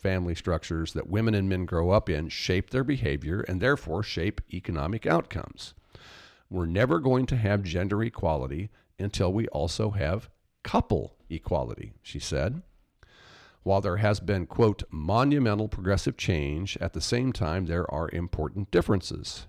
family structures that women and men grow up in shape their behavior and therefore shape economic outcomes. We're never going to have gender equality until we also have couple equality, she said. While there has been, quote, monumental progressive change, at the same time there are important differences,